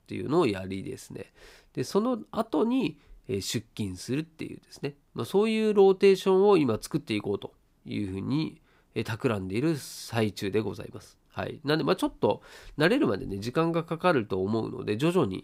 ていうのをやりですねでその後に出勤すすするるっってていいいいいいいうううううでででねそローテーテションを今作っていこうというふうにえ企んでいる最中でございますはい、なんでまあちょっと慣れるまでね時間がかかると思うので徐々に